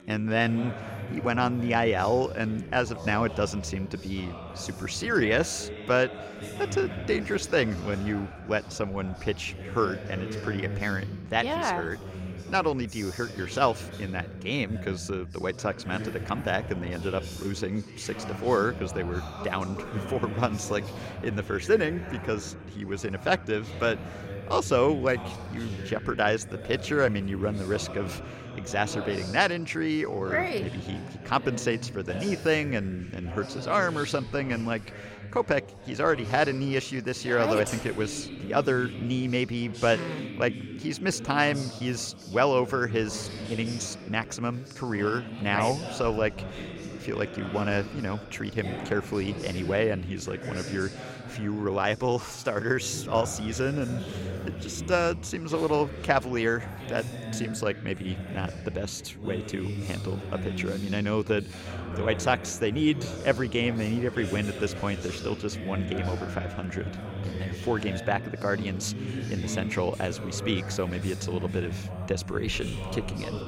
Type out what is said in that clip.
and then he went on the IL and as of now it doesn't seem to be super serious but that's a dangerous thing when you let someone pitch hurt and it's pretty apparent that yeah. he's hurt Not only do you hurt yourself in that game because the White Sox mounted a comeback and they ended up losing six to four because they were down four runs, like in the first inning, because he was ineffective, but also like you jeopardize the pitcher i mean you run the risk of exacerbating that injury or right. maybe he, he compensates for the knee thing and and hurts his arm or something and like kopeck he's already had a knee issue this year right. although i think it was the other knee maybe but mm-hmm. like he's missed time he's well over his innings maximum career now right. so like you feel like you want to, you know, treat him carefully anyway, and he's like one of your few reliable starters all season, and it just uh, seems a little cavalier that. Seems like maybe not the best way to handle a pitcher. I mean, I know that the White Sox—they need every game, they need every win at this point. They're still just one game over 500, and they're four games back of the Guardians in the Central as we speak. So maybe it's a little bit of desperation kicking in.